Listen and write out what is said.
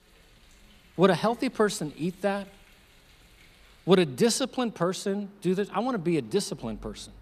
would a healthy person eat that would a disciplined person do this i want to be a disciplined person